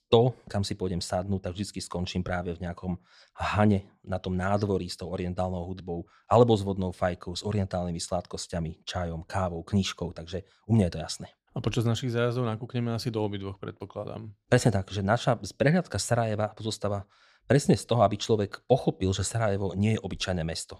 to, kam si pôjdem sadnúť, tak vždy skončím práve v nejakom hane na tom nádvorí s tou orientálnou hudbou alebo s vodnou fajkou, s orientálnymi sladkosťami, čajom, kávou, knížkou, takže u mňa je to jasné. A počas našich zájazdov nakúkneme asi do obidvoch, predpokladám. Presne tak, že naša prehľadka Sarajeva pozostáva presne z toho, aby človek pochopil, že Sarajevo nie je obyčajné mesto,